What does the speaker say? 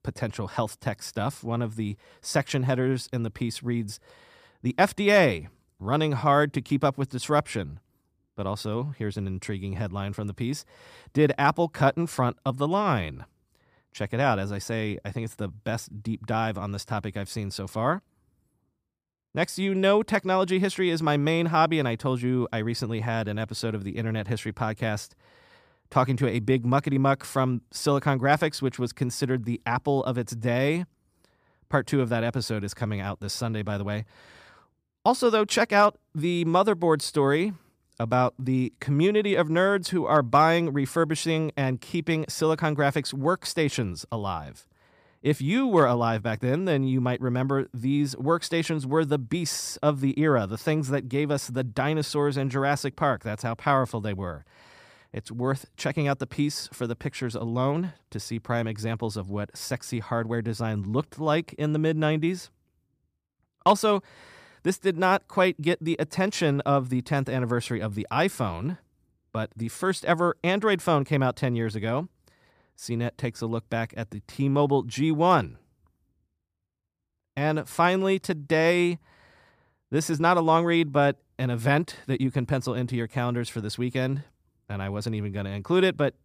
Potential health tech stuff. One of the section headers in the piece reads, The FDA running hard to keep up with disruption. But also, here's an intriguing headline from the piece Did Apple cut in front of the line? Check it out. As I say, I think it's the best deep dive on this topic I've seen so far. Next, you know, technology history is my main hobby. And I told you I recently had an episode of the Internet History Podcast. Talking to a big muckety muck from Silicon Graphics, which was considered the apple of its day. Part two of that episode is coming out this Sunday, by the way. Also, though, check out the motherboard story about the community of nerds who are buying, refurbishing, and keeping Silicon Graphics workstations alive. If you were alive back then, then you might remember these workstations were the beasts of the era, the things that gave us the dinosaurs in Jurassic Park. That's how powerful they were. It's worth checking out the piece for the pictures alone to see prime examples of what sexy hardware design looked like in the mid 90s. Also, this did not quite get the attention of the 10th anniversary of the iPhone, but the first ever Android phone came out 10 years ago. CNET takes a look back at the T Mobile G1. And finally, today, this is not a long read, but an event that you can pencil into your calendars for this weekend. And I wasn't even going to include it, but